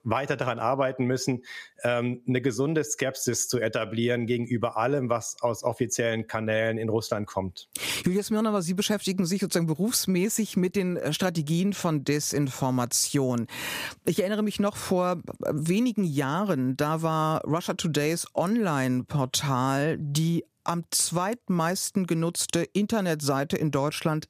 weiter daran arbeiten müssen, eine gesunde Skepsis zu etablieren gegenüber allem, was aus offiziellen Kanälen in Russland kommt. Julius Mönner, aber Sie beschäftigen sich sozusagen berufsmäßig mit den Strategien von Desinformation. Ich erinnere mich noch vor wenigen Jahren, da war Russia Todays Online-Portal die am zweitmeisten genutzte Internetseite in Deutschland